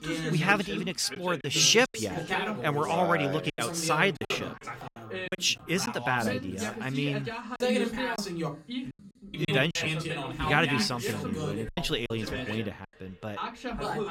We haven't even explored the ship yet, and we're right. already looking outside the ship which isn't a bad idea i mean eventually you got to do something new and eventually aliens were going to happen but